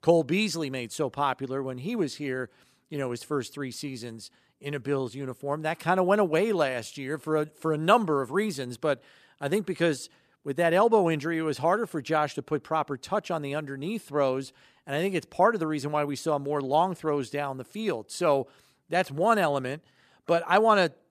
Cole Beasley made so popular when he was here, you know his first three seasons in a Bills uniform that kind of went away last year for a for a number of reasons. But I think because with that elbow injury, it was harder for Josh to put proper touch on the underneath throws, and I think it's part of the reason why we saw more long throws down the field. So that's one element. But I want to.